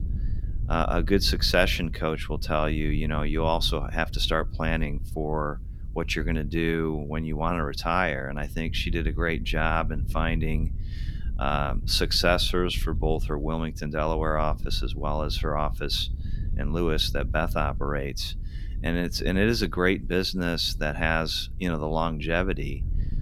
uh, a good succession coach will tell you, you know, you also have to start planning for what you're going to do when you want to retire. And I think she did a great job in finding um, successors for both her Wilmington, Delaware office as well as her office and lewis that beth operates and it's and it is a great business that has you know the longevity